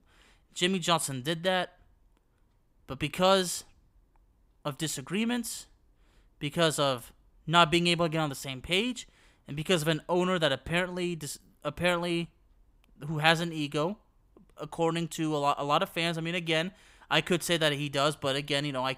Jimmy Johnson did that. But because of disagreements, because of not being able to get on the same page and because of an owner that apparently apparently who has an ego, according to a lot, a lot of fans, I mean again, I could say that he does, but again, you know, I